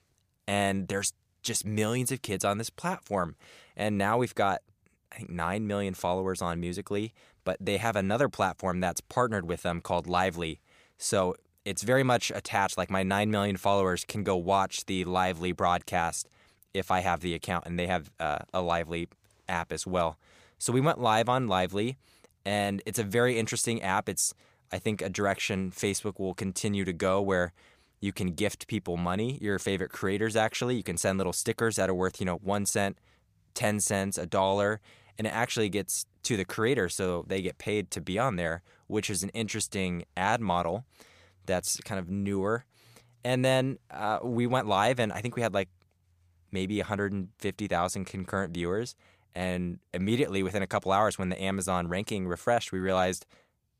and there's just millions of kids on this platform and now we've got I think 9 million followers on Musically, but they have another platform that's partnered with them called Lively. So it's very much attached. Like my 9 million followers can go watch the Lively broadcast if I have the account and they have uh, a Lively app as well. So we went live on Lively and it's a very interesting app. It's, I think, a direction Facebook will continue to go where you can gift people money, your favorite creators actually. You can send little stickers that are worth, you know, one cent, 10 cents, a dollar. And it actually gets to the creator. So they get paid to be on there, which is an interesting ad model that's kind of newer. And then uh, we went live and I think we had like maybe 150,000 concurrent viewers. And immediately within a couple hours, when the Amazon ranking refreshed, we realized